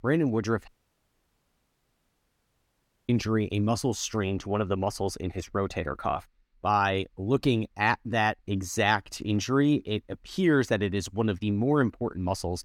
brandon woodruff has injury a muscle strain to one of the muscles in his rotator cuff by looking at that exact injury it appears that it is one of the more important muscles